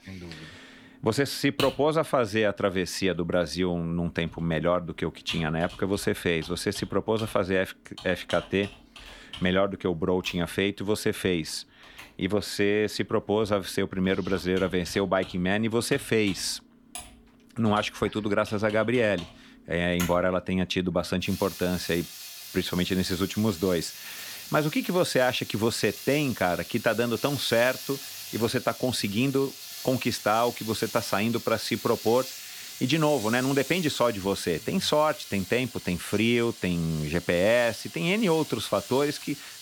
Sem dúvida. Você se propôs a fazer a travessia do Brasil num tempo melhor do que o que tinha na época, você fez. Você se propôs a fazer F- FKT melhor do que o Bro tinha feito, e você fez. E você se propôs a ser o primeiro brasileiro a vencer o Biking Man, e você fez. Não acho que foi tudo graças a Gabriele, é, embora ela tenha tido bastante importância e principalmente nesses últimos dois. Mas o que, que você acha que você tem, cara, que está dando tão certo e você está conseguindo conquistar o que você está saindo para se propor? E de novo, né, não depende só de você. Tem sorte, tem tempo, tem frio, tem GPS, tem n outros fatores que